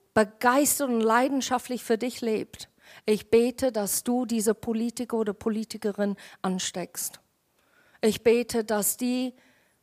begeistert und leidenschaftlich für dich lebt, ich bete, dass du diese Politiker oder Politikerin ansteckst. Ich bete, dass die,